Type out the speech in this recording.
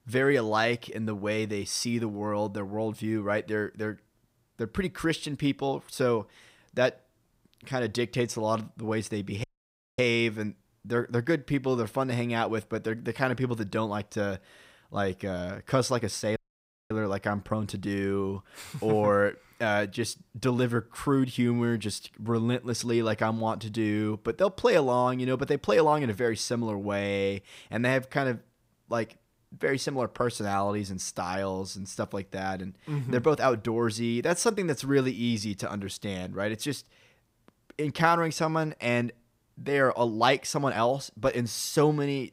very alike in the way they see the world their worldview right they're they're they're pretty Christian people so that kind of dictates a lot of the ways they behave and they're, they're good people they're fun to hang out with but they're the kind of people that don't like to like uh, cuss like a sailor like i'm prone to do or uh, just deliver crude humor just relentlessly like i'm wont to do but they'll play along you know but they play along in a very similar way and they have kind of like very similar personalities and styles and stuff like that and mm-hmm. they're both outdoorsy that's something that's really easy to understand right it's just encountering someone and they are alike someone else but in so many